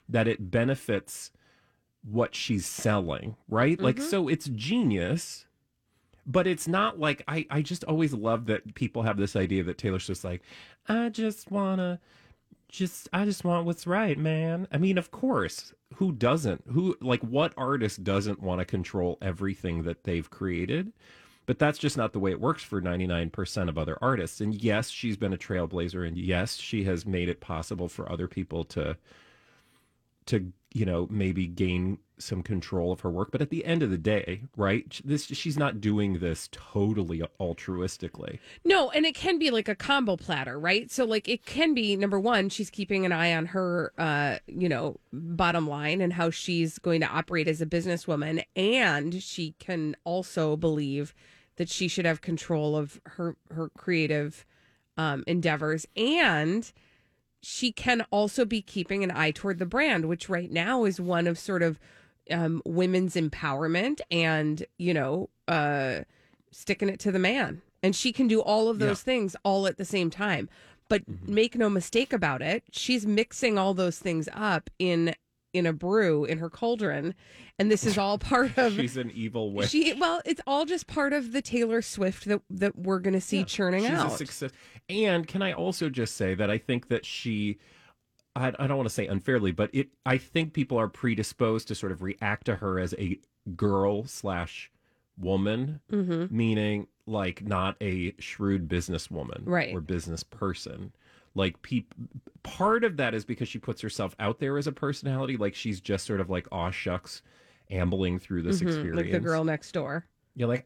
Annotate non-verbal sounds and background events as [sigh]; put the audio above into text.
that it benefits what she's selling right mm-hmm. like so it's genius but it's not like i i just always love that people have this idea that taylor's just like i just wanna just i just want what's right man i mean of course who doesn't who like what artist doesn't want to control everything that they've created but that's just not the way it works for 99% of other artists and yes she's been a trailblazer and yes she has made it possible for other people to to you know maybe gain some control of her work but at the end of the day right this she's not doing this totally altruistically No and it can be like a combo platter right so like it can be number 1 she's keeping an eye on her uh you know bottom line and how she's going to operate as a businesswoman and she can also believe that she should have control of her her creative um, endeavors and she can also be keeping an eye toward the brand which right now is one of sort of um, women's empowerment and you know uh sticking it to the man and she can do all of those yeah. things all at the same time but mm-hmm. make no mistake about it she's mixing all those things up in in a brew in her cauldron and this is all part of [laughs] she's an evil witch. She, well it's all just part of the taylor swift that that we're gonna see yeah. churning she's out a success and can i also just say that i think that she I don't want to say unfairly, but it. I think people are predisposed to sort of react to her as a girl slash woman, mm-hmm. meaning like not a shrewd businesswoman, right? Or business person. Like, pe- Part of that is because she puts herself out there as a personality, like she's just sort of like aw shucks, ambling through this mm-hmm. experience, like the girl next door. You're like,